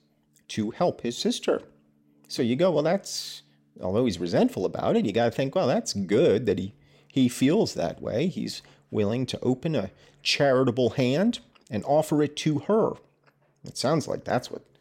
to help his sister so you go well that's although he's resentful about it you got to think well that's good that he he feels that way he's willing to open a charitable hand and offer it to her it sounds like that's what